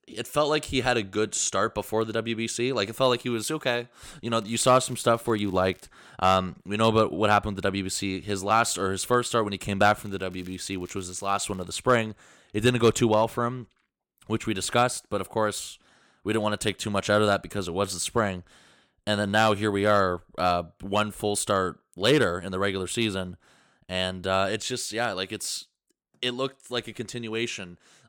it felt like he had a good start before the WBC. Like, it felt like he was okay. You know, you saw some stuff where you liked. Um, we know about what happened with the WBC. His last or his first start when he came back from the WBC, which was his last one of the spring, it didn't go too well for him, which we discussed. But of course, we didn't want to take too much out of that because it was the spring. And then now here we are, uh, one full start later in the regular season. And uh, it's just, yeah, like, it's. It looked like a continuation